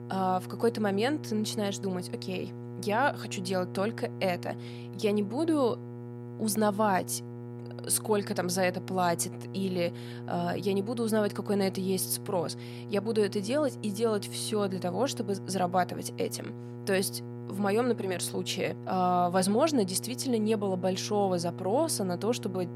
в какой-то момент ты начинаешь думать: Окей, я хочу делать только это. Я не буду узнавать, сколько там за это платит, или uh, я не буду узнавать, какой на это есть спрос. Я буду это делать и делать все для того, чтобы зарабатывать этим. То есть, в моем, например, случае, uh, возможно, действительно не было большого запроса на то, чтобы